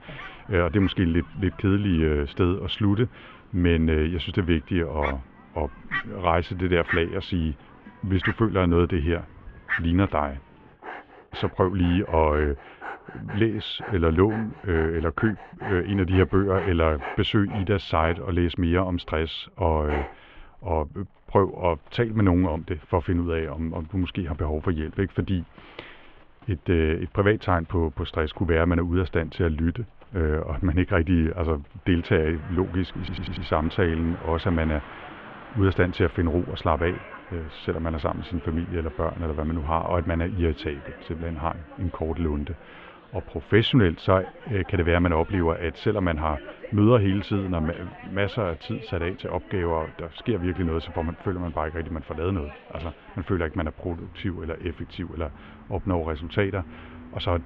og det er måske et lidt, lidt kedeligt sted at slutte, men jeg synes, det er vigtigt at, at rejse det der flag og sige, hvis du føler, at noget af det her ligner dig, så prøv lige at læse eller lån eller køb en af de her bøger, eller besøg Idas site og læs mere om stress og... og prøv at tale med nogen om det, for at finde ud af, om, om du måske har behov for hjælp. Ikke fordi et, øh, et, privat tegn på, på stress kunne være, at man er ude af stand til at lytte, øh, og at man ikke rigtig altså, deltager logisk i samtalen, også at man er ude af stand til at finde ro og slappe af, øh, selvom man er sammen med sin familie eller børn, eller hvad man nu har, og at man er irritabel, simpelthen har en, en kort lunte. Og professionelt, så kan det være, at man oplever, at selvom man har møder hele tiden og masser af tid sat af til opgaver, og der sker virkelig noget, så får man bare ikke rigtigt, at man får lavet noget. Altså, man føler ikke, at man er produktiv eller effektiv eller opnår resultater. Og så